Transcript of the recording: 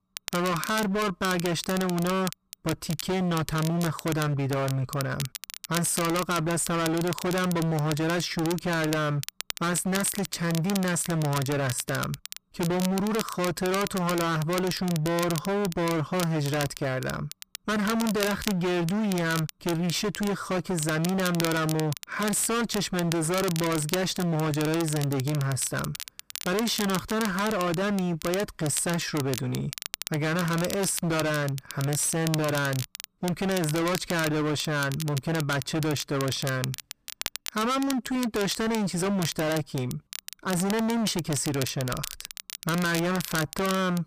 و با هر بار برگشتن اونا با تیکه ناتموم خودم بیدار میکنم. من سالا قبل از تولد خودم با مهاجرت شروع کردم و از نسل چندین نسل مهاجر هستم که با مرور خاطرات و حال و احوالشون بارها و بارها هجرت کردم. من همون درخت گردوییم هم که ریشه توی خاک زمینم دارم و هر سال چشم انتظار بازگشت مهاجرای زندگیم هستم. برای شناختن هر آدمی باید قصهش رو بدونی. وگرنه همه اسم دارن، همه سن دارن، ممکنه ازدواج کرده باشن، ممکنه بچه داشته باشن، هممون توی داشتن این چیزا مشترکیم از اینا نمیشه کسی رو شناخت من مریم فتا هم